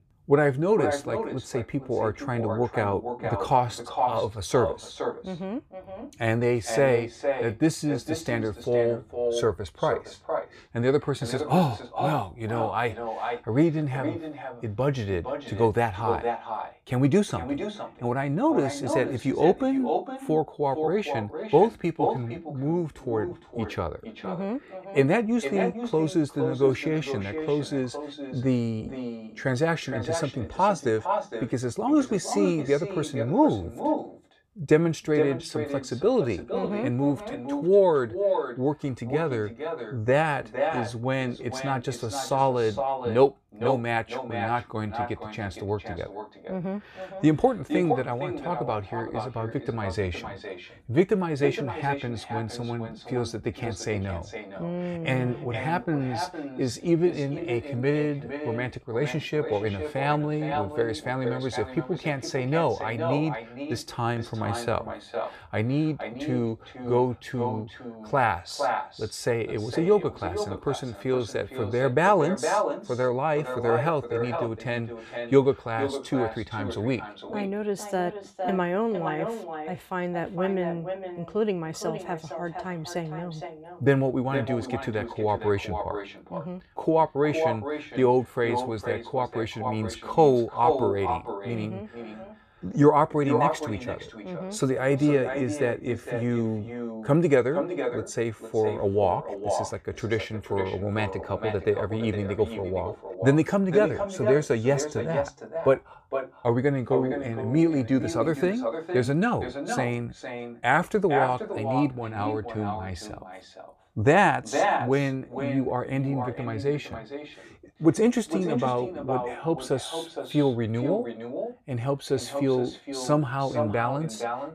What I've noticed, like let's say people are trying to work out the cost of a service, mm-hmm. and they say that this is the standard full. Surface price, and the other person says, "Oh well, you know, I, I really didn't have it budgeted to go that high. Can we do something?" And what I notice is that if you open for cooperation, both people can move toward each other, mm-hmm. and that usually closes the negotiation. That closes the transaction into something positive because as long as we see the other person moved, demonstrated some flexibility, mm-hmm. and moved toward working together, that is when it's not just a solid, nope, no match, we're not going to get the chance to work together. Mm-hmm. The important thing that I want to talk about here is about victimization. Victimization happens when someone feels that they can't say no. Mm-hmm. And what happens is even in a committed romantic relationship or in a family with various family members, if people can't say no, I need this time for myself. I need to go to Class, let's say it was a yoga class, and a person feels that for their balance, for their life, for their health, they need to attend yoga class two or three times a week. I noticed that in my own life, I find that women, including myself, have a hard time saying no. Then what we want to do is get to that cooperation part. Mm-hmm. Cooperation, the old phrase was that cooperation means co operating, meaning mm-hmm. you're operating next to each other. Mm-hmm. So the idea is that if you come together, let's say for a walk this is like a tradition for a romantic couple that they every evening they go for a walk then they come together so there's a yes to that but are we going to go and immediately do this other thing there's a no saying after the walk i need one hour to myself that's when you are ending victimization what's interesting about what helps us feel renewal and helps us feel somehow in balance